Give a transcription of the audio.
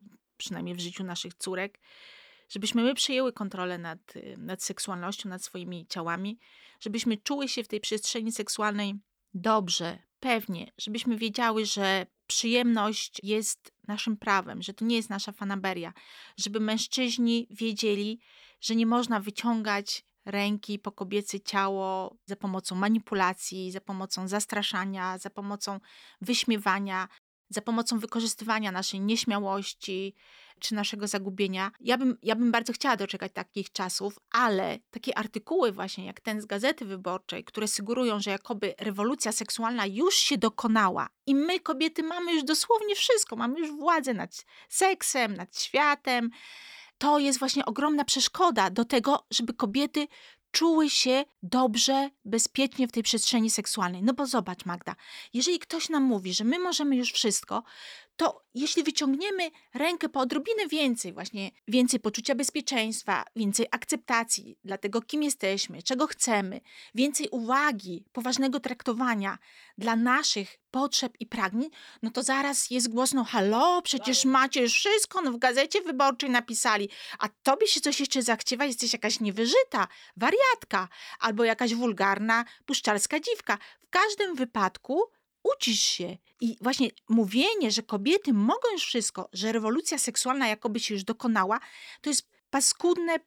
przynajmniej w życiu naszych córek, żebyśmy my przyjęły kontrolę nad, nad seksualnością, nad swoimi ciałami, żebyśmy czuły się w tej przestrzeni seksualnej dobrze, pewnie, żebyśmy wiedziały, że przyjemność jest naszym prawem, że to nie jest nasza fanaberia, żeby mężczyźni wiedzieli, że nie można wyciągać ręki po kobiece ciało za pomocą manipulacji, za pomocą zastraszania, za pomocą wyśmiewania, za pomocą wykorzystywania naszej nieśmiałości czy naszego zagubienia. Ja bym, ja bym bardzo chciała doczekać takich czasów, ale takie artykuły właśnie jak ten z Gazety Wyborczej, które sugerują, że jakoby rewolucja seksualna już się dokonała i my kobiety mamy już dosłownie wszystko, mamy już władzę nad seksem, nad światem, to jest właśnie ogromna przeszkoda do tego, żeby kobiety czuły się dobrze, bezpiecznie w tej przestrzeni seksualnej. No bo zobacz, Magda, jeżeli ktoś nam mówi, że my możemy już wszystko. To jeśli wyciągniemy rękę po odrobinę więcej, właśnie więcej poczucia bezpieczeństwa, więcej akceptacji dla tego, kim jesteśmy, czego chcemy, więcej uwagi, poważnego traktowania dla naszych potrzeb i pragnień, no to zaraz jest głos halo, przecież macie już wszystko. No w gazecie wyborczej napisali, a tobie się coś jeszcze zachciewa, jesteś jakaś niewyżyta, wariatka, albo jakaś wulgarna, puszczalska dziwka. W każdym wypadku. Ucisz się, i właśnie mówienie, że kobiety mogą już wszystko, że rewolucja seksualna jakoby się już dokonała, to jest. Paskudne,